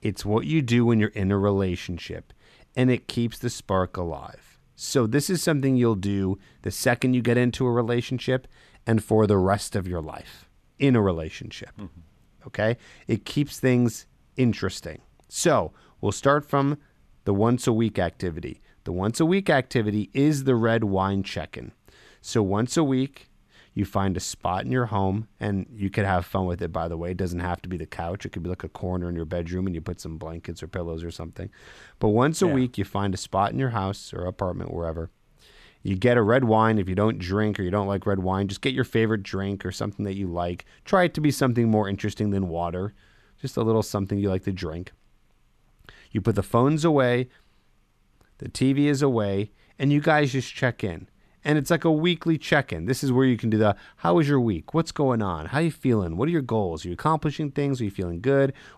It's what you do when you're in a relationship, and it keeps the spark alive. So this is something you'll do the second you get into a relationship and for the rest of your life, in a relationship. Mm-hmm. Okay, it keeps things interesting. So we'll start from the once a week activity. The once a week activity is the red wine check in. So once a week, you find a spot in your home and you could have fun with it, by the way. It doesn't have to be the couch, it could be like a corner in your bedroom and you put some blankets or pillows or something. But once yeah. a week, you find a spot in your house or apartment, wherever. You get a red wine if you don't drink or you don't like red wine. Just get your favorite drink or something that you like. Try it to be something more interesting than water, just a little something you like to drink. You put the phones away, the TV is away, and you guys just check in and it's like a weekly check-in. This is where you can do the how was your week? What's going on? How are you feeling? What are your goals? Are you accomplishing things? Are you feeling good?